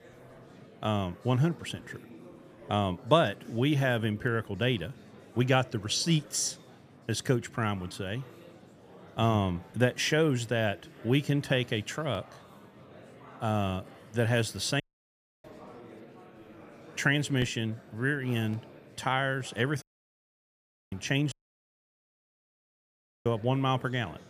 Um, 100% true. Um, but we have empirical data. We got the receipts, as Coach Prime would say, um, that shows that we can take a truck uh, that has the same transmission, rear end, Tires, everything same. Change go up one mile per gallon